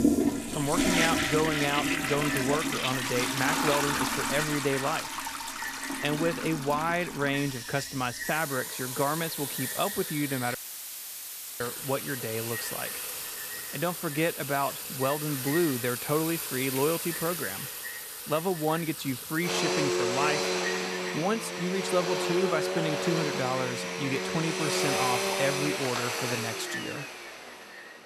From working out, going out, going to work, or on a date, Mack Weldon is for everyday life. And with a wide range of customized fabrics, your garments will keep up with you no matter what your day looks like. And don't forget about Weldon Blue, their totally free loyalty program. Level one gets you free shipping for life. Once you reach level two by spending $200, you get 20% off every order for the next year.